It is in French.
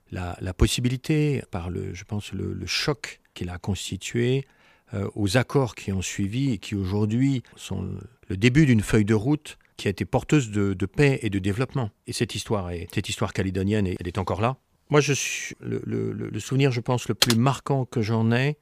la, la possibilité, par, le, je pense, le, le choc qu'il a constitué, euh, aux accords qui ont suivi et qui, aujourd'hui, sont le début d'une feuille de route qui a été porteuse de, de paix et de développement. Et cette histoire, et, cette histoire calédonienne, elle est encore là. Moi, je suis, le, le, le souvenir, je pense, le plus marquant que j'en ai